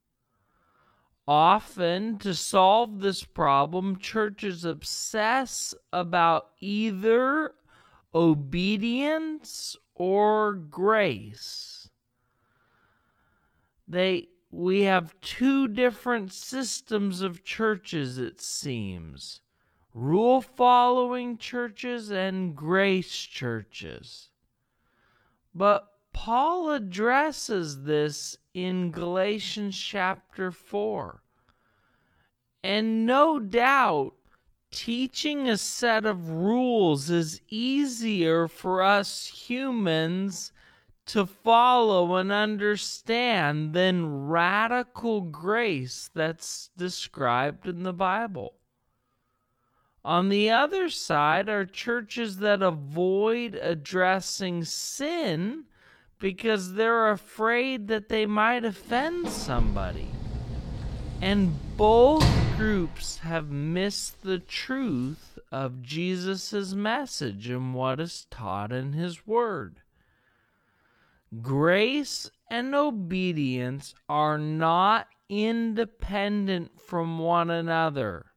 Often, to solve this problem, churches obsess about either. Obedience or grace? They, we have two different systems of churches, it seems rule following churches and grace churches. But Paul addresses this in Galatians chapter 4. And no doubt, teaching a set of rules is easier for us humans to follow and understand than radical grace that's described in the Bible. On the other side are churches that avoid addressing sin because they're afraid that they might offend somebody. And both groups have missed the truth of Jesus' message and what is taught in His Word. Grace and obedience are not independent from one another.